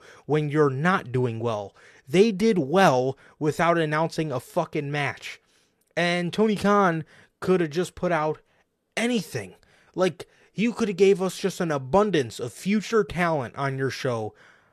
when you're not doing well. They did well without announcing a fucking match. And Tony Khan could have just put out Anything like you could have gave us just an abundance of future talent on your show,